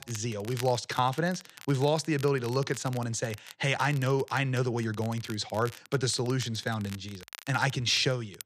zeal we've lost confidence we've lost the ability to look at someone and say hey i know i know the way you're going through is hard but the solution's found in jesus and i can show you